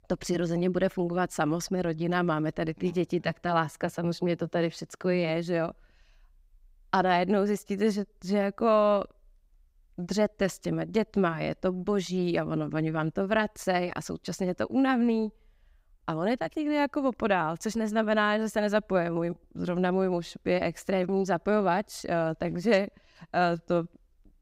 to přirozeně bude fungovat, samo jsme rodina, máme tady ty děti, tak ta láska samozřejmě to tady všechno je, že jo. A najednou zjistíte, že, že jako dřete s těma dětma, je to boží a ono, oni vám to vracejí a současně je to únavný. A on je tak někdy jako opodál, což neznamená, že se nezapoje. Můj, zrovna můj muž je extrémní zapojovač, a, takže a, to